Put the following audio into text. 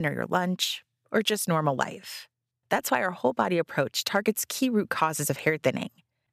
or your lunch or just normal life. That's why our whole body approach targets key root causes of hair thinning